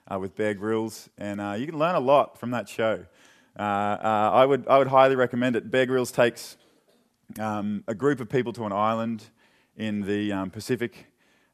uh, with Bear Grylls, and uh, you can learn a lot from that show. Uh, uh, I, would, I would highly recommend it. Bear Grylls takes um, a group of people to an island in the um, Pacific, uh,